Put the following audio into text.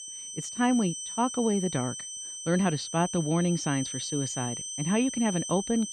it's time we talk away the dark learn how to spot the warning signs for suicide and how you can have an open